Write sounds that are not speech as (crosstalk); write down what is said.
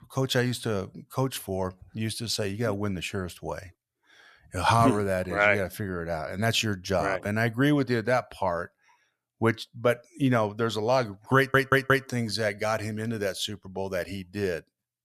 coach I used to coach for, used to say, you got to win the surest way. You know, however, (laughs) that is, right. you got to figure it out. And that's your job. Right. And I agree with you at that part, which, but, you know, there's a lot of great things that got him into that Super Bowl that he did.